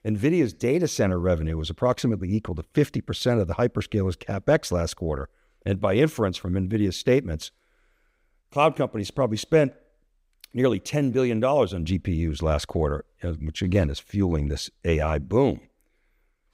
NVIDIA's data center revenue was approximately equal to 50% of the hyperscalers' CapEx last quarter. And by inference from NVIDIA's statements, cloud companies probably spent nearly $10 billion on GPUs last quarter, which again is fueling this AI boom.